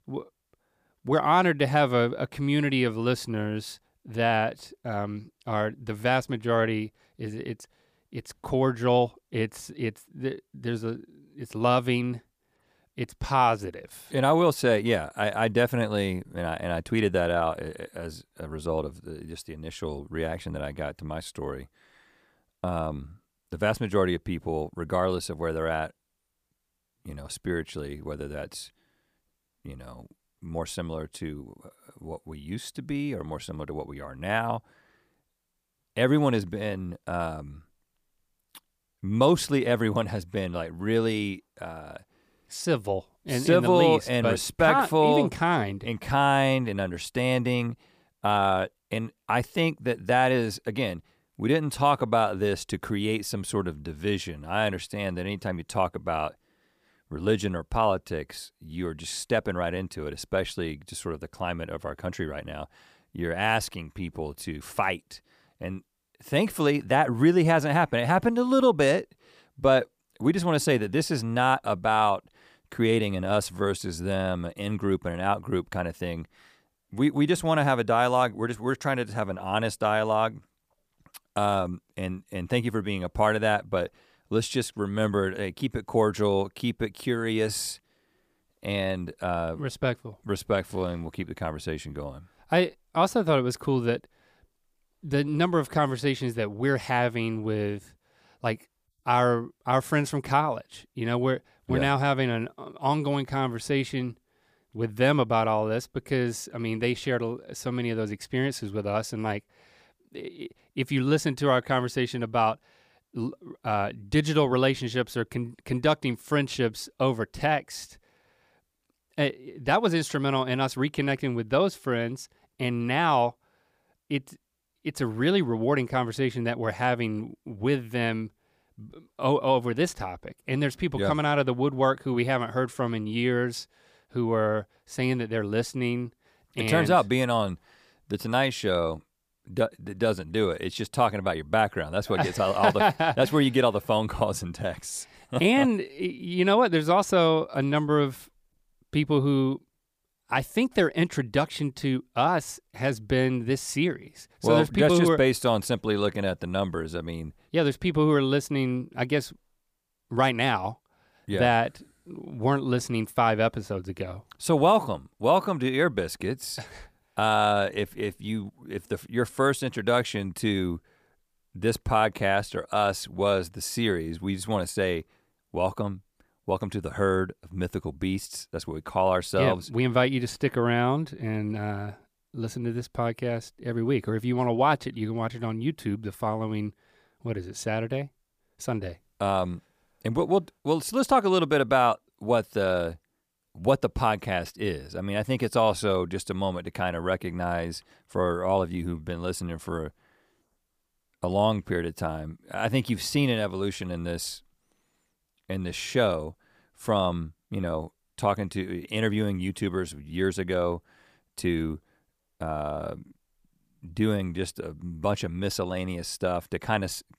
w- we're honored to have a, a community of listeners that um, are the vast majority is it's it's cordial, it's it's there's a it's loving, it's positive. And I will say, yeah, I, I definitely and I and I tweeted that out as a result of the, just the initial reaction that I got to my story. Um the vast majority of people regardless of where they're at you know spiritually whether that's you know more similar to what we used to be or more similar to what we are now everyone has been um mostly everyone has been like really uh civil and, civil in the least, and but respectful even kind and kind and understanding uh, and i think that that is again we didn't talk about this to create some sort of division. I understand that anytime you talk about religion or politics, you're just stepping right into it, especially just sort of the climate of our country right now. You're asking people to fight. And thankfully, that really hasn't happened. It happened a little bit, but we just want to say that this is not about creating an us versus them, an in group and an out group kind of thing. We, we just want to have a dialogue. We're, just, we're trying to just have an honest dialogue. Um and and thank you for being a part of that. But let's just remember hey, Keep it cordial. Keep it curious, and uh, respectful. Respectful, and we'll keep the conversation going. I also thought it was cool that the number of conversations that we're having with like our our friends from college. You know, we're we're yeah. now having an ongoing conversation with them about all this because I mean they shared a, so many of those experiences with us and like. If you listen to our conversation about uh, digital relationships or con- conducting friendships over text, uh, that was instrumental in us reconnecting with those friends. And now it's, it's a really rewarding conversation that we're having with them o- over this topic. And there's people yep. coming out of the woodwork who we haven't heard from in years who are saying that they're listening. It and- turns out being on The Tonight Show, do, it doesn't do it. It's just talking about your background. That's what gets all, all the. that's where you get all the phone calls and texts. and you know what? There's also a number of people who, I think, their introduction to us has been this series. Well, so Well, that's just who are, based on simply looking at the numbers. I mean, yeah, there's people who are listening. I guess right now yeah. that weren't listening five episodes ago. So welcome, welcome to Ear Biscuits. Uh, if if you if the your first introduction to this podcast or us was the series, we just want to say welcome, welcome to the herd of mythical beasts. That's what we call ourselves. Yeah, we invite you to stick around and uh, listen to this podcast every week. Or if you want to watch it, you can watch it on YouTube. The following, what is it, Saturday, Sunday? Um, and we'll, we'll, we'll so let's talk a little bit about what the. What the podcast is? I mean, I think it's also just a moment to kind of recognize for all of you who've been listening for a long period of time. I think you've seen an evolution in this in this show from you know talking to interviewing YouTubers years ago to uh, doing just a bunch of miscellaneous stuff to kind of